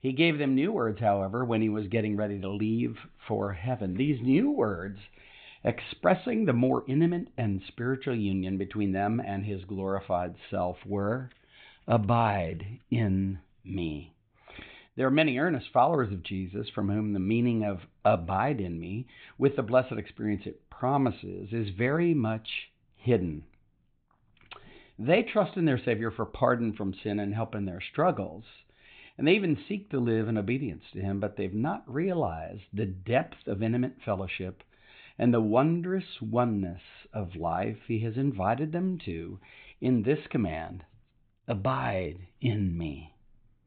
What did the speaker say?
He gave them new words, however, when he was getting ready to leave for heaven. These new words Expressing the more intimate and spiritual union between them and his glorified self were, Abide in me. There are many earnest followers of Jesus from whom the meaning of abide in me with the blessed experience it promises is very much hidden. They trust in their Savior for pardon from sin and help in their struggles, and they even seek to live in obedience to Him, but they've not realized the depth of intimate fellowship. And the wondrous oneness of life, he has invited them to, in this command, abide in me.